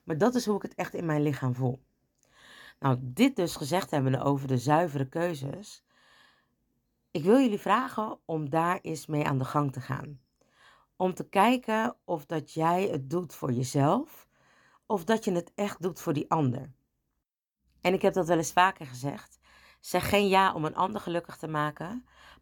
maar dat is hoe ik het echt in mijn lichaam voel. Nou, dit dus gezegd hebben over de zuivere keuzes. Ik wil jullie vragen om daar eens mee aan de gang te gaan, om te kijken of dat jij het doet voor jezelf, of dat je het echt doet voor die ander. En ik heb dat wel eens vaker gezegd. Zeg geen ja om een ander gelukkig te maken,